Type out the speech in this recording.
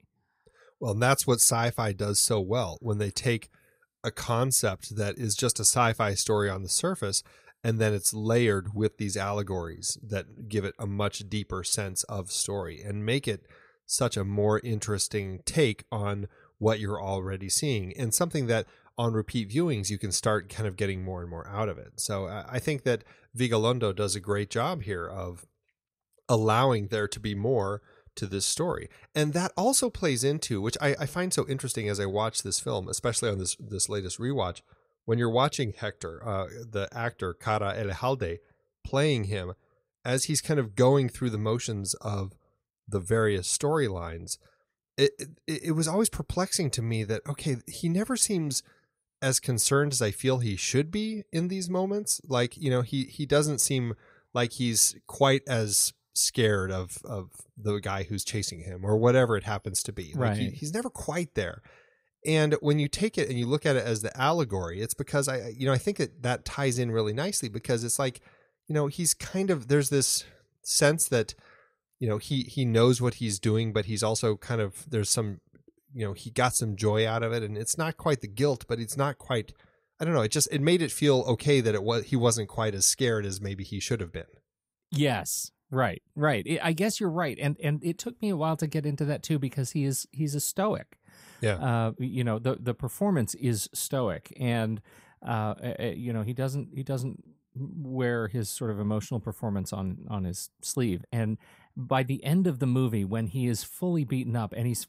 Well, and that's what sci fi does so well when they take a concept that is just a sci fi story on the surface and then it's layered with these allegories that give it a much deeper sense of story and make it such a more interesting take on what you're already seeing and something that. On repeat viewings, you can start kind of getting more and more out of it. So I think that Vigalondo does a great job here of allowing there to be more to this story, and that also plays into which I, I find so interesting as I watch this film, especially on this this latest rewatch. When you're watching Hector, uh, the actor Cara El playing him as he's kind of going through the motions of the various storylines, it, it it was always perplexing to me that okay, he never seems as concerned as I feel, he should be in these moments. Like you know, he he doesn't seem like he's quite as scared of of the guy who's chasing him or whatever it happens to be. Right, like he, he's never quite there. And when you take it and you look at it as the allegory, it's because I you know I think that that ties in really nicely because it's like you know he's kind of there's this sense that you know he he knows what he's doing, but he's also kind of there's some. You know, he got some joy out of it, and it's not quite the guilt, but it's not quite—I don't know. It just—it made it feel okay that it was he wasn't quite as scared as maybe he should have been. Yes, right, right. I guess you're right, and and it took me a while to get into that too because he is—he's a stoic. Yeah. Uh, you know, the the performance is stoic, and uh, uh, you know he doesn't—he doesn't wear his sort of emotional performance on on his sleeve, and. By the end of the movie, when he is fully beaten up and he's